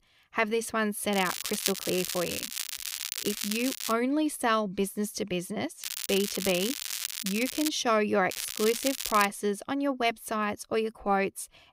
have this one set out crystal clear for you. If you only sell business to business, B2B, you can show your exclusive prices on your websites or your quotes